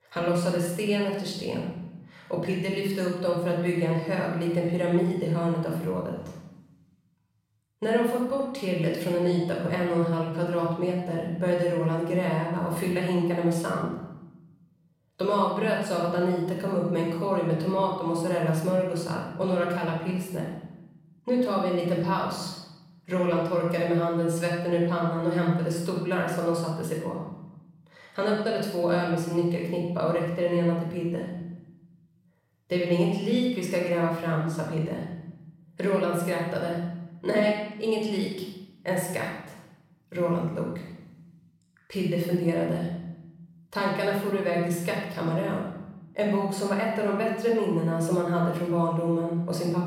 Han lossade sten efter sten och Pidde lyfte upp dem för att bygga en hög liten pyramid i hörnet av förrådet. När de fått bort teglet från en yta på en och en halv kvadratmeter började Roland gräva och fylla hinkarna med sand. De avbröts av att Anita kom upp med en korg med tomat och mozzarella smörgåsar och några kalla pilsner. Nu tar vi en liten paus. Roland torkade med handen svetten ur pannan och hämtade stolar som de satte sig på. Han öppnade två öl med sin nyckelknippa och räckte den ena till Pidde. Det är väl inget lik vi ska gräva fram, sa Pidde. Roland skrattade. Nej, inget lik. En skatt. Roland log. Pidde funderade. Tankarna for iväg till Skattkammarön. En bok som var ett av de bättre minnena som han hade från barndomen och sin